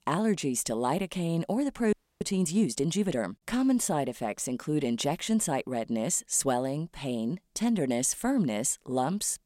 allergies to lidocaine or the proteins used in Juvederm. Common side effects include injection site redness, swelling, pain, tenderness, firmness, lumps,